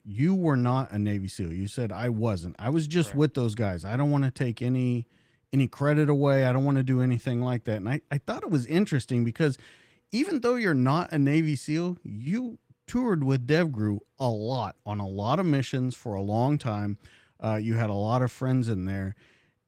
you were not a Navy SEAL. You said I wasn't. I was just right. with those guys. I don't want to take any any credit away. I don't want to do anything like that. And I, I thought it was interesting because even though you're not a Navy SEAL, you toured with DevGrew a lot on a lot of missions for a long time. Uh, you had a lot of friends in there.